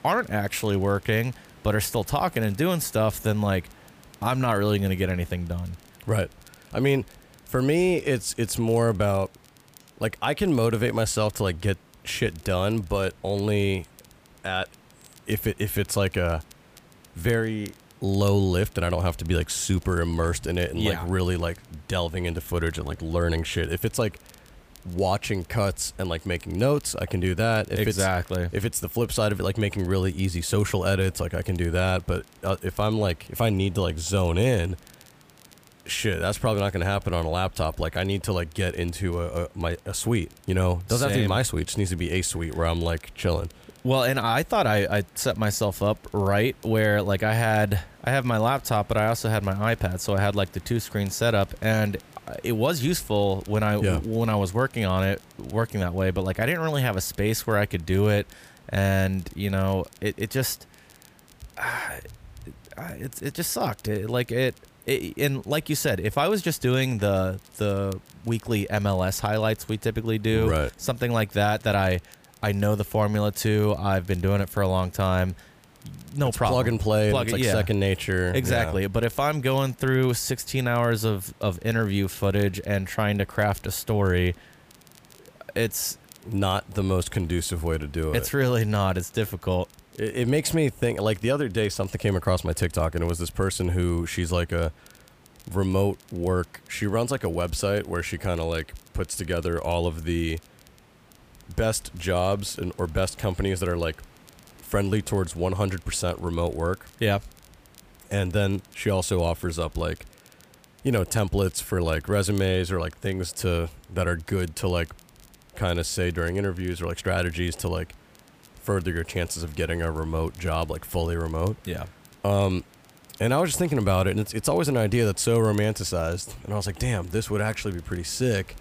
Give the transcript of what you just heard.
aren't actually working but are still talking and doing stuff, then like I'm not really gonna get anything done right i mean for me it's it's more about like I can motivate myself to like get shit done, but only at if it if it's like a very low lift, and I don't have to be like super immersed in it and yeah. like really like delving into footage and like learning shit. If it's like watching cuts and like making notes, I can do that if exactly it's, if it's the flip side of it like making really easy social edits like I can do that but if I'm like if I need to like zone in, shit that's probably not going to happen on a laptop like i need to like get into a, a my a suite you know it doesn't Same. have to be my suite it just needs to be a suite where i'm like chilling well and i thought I, I set myself up right where like i had i have my laptop but i also had my ipad so i had like the two screen setup and it was useful when i yeah. when i was working on it working that way but like i didn't really have a space where i could do it and you know it, it just it, it just sucked it, like it it, and like you said if i was just doing the the weekly mls highlights we typically do right. something like that that i i know the formula to i've been doing it for a long time no it's problem plug and play plug it's it, like yeah. second nature exactly yeah. but if i'm going through 16 hours of of interview footage and trying to craft a story it's not the most conducive way to do it it's really not it's difficult it makes me think. Like the other day, something came across my TikTok, and it was this person who she's like a remote work. She runs like a website where she kind of like puts together all of the best jobs and or best companies that are like friendly towards one hundred percent remote work. Yeah, and then she also offers up like you know templates for like resumes or like things to that are good to like kind of say during interviews or like strategies to like further your chances of getting a remote job, like fully remote. Yeah. Um and I was just thinking about it and it's it's always an idea that's so romanticized. And I was like, damn, this would actually be pretty sick.